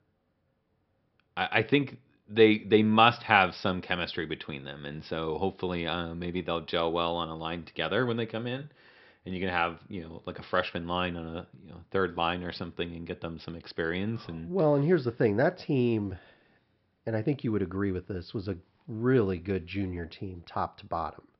I think they they must have some chemistry between them and so hopefully uh maybe they'll gel well on a line together when they come in and you can have you know like a freshman line on a you know, third line or something and get them some experience and well and here's the thing that team and i think you would agree with this was a really good junior team top to bottom